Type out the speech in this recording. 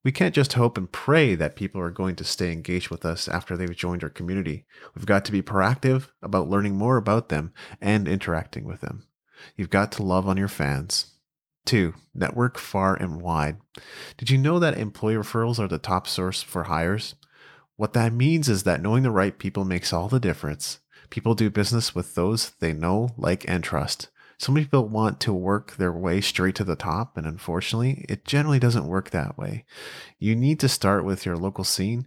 We can't just hope and pray that people are going to stay engaged with us after they've joined our community. We've got to be proactive about learning more about them and interacting with them. You've got to love on your fans. 2. Network far and wide. Did you know that employee referrals are the top source for hires? What that means is that knowing the right people makes all the difference. People do business with those they know, like, and trust. Some people want to work their way straight to the top, and unfortunately, it generally doesn't work that way. You need to start with your local scene